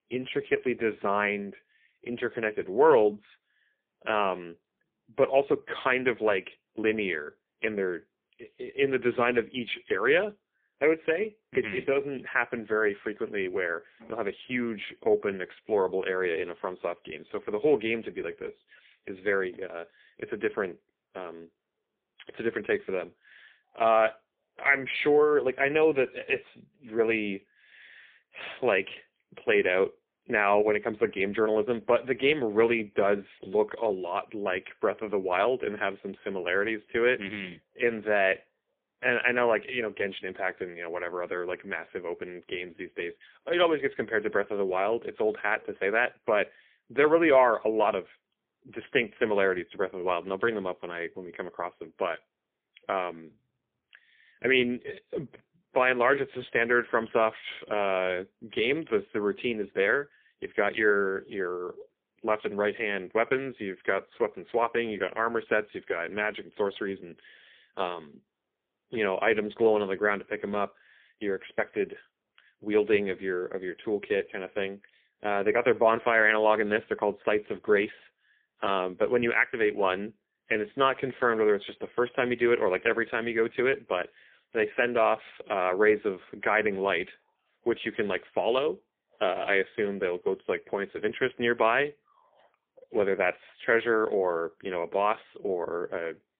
intricately designed, interconnected worlds, um, but also kind of like linear in their in the design of each area. I would say mm-hmm. it, it doesn't happen very frequently where you'll have a huge open, explorable area in a FromSoft game. So for the whole game to be like this is very uh it's a different. um it's a different take for them. Uh, I'm sure, like I know that it's really like played out now when it comes to game journalism. But the game really does look a lot like Breath of the Wild and have some similarities to it. Mm-hmm. In that, and I know, like you know, Genshin Impact and you know whatever other like massive open games these days, it always gets compared to Breath of the Wild. It's old hat to say that, but there really are a lot of. Distinct similarities to Breath of the Wild, and I'll bring them up when I when we come across them. But, um, I mean, by and large, it's a standard FromSoft uh game. The the routine is there. You've got your your left and right hand weapons. You've got swept and swapping. You have got armor sets. You've got magic and sorceries, and um, you know, items glowing on the ground to pick them up. Your expected wielding of your of your toolkit kind of thing. Uh, they got their bonfire analog in this. They're called Sites of Grace. Um, but when you activate one, and it's not confirmed whether it's just the first time you do it or like every time you go to it, but they send off uh, rays of guiding light, which you can like follow. Uh, I assume they'll go to like points of interest nearby, whether that's treasure or, you know, a boss or, a,